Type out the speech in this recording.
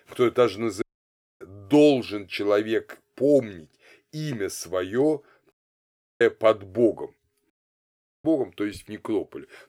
кто это даже называется, должен человек помнить имя свое, пребывая под Богом. Богом, то есть в Некрополе,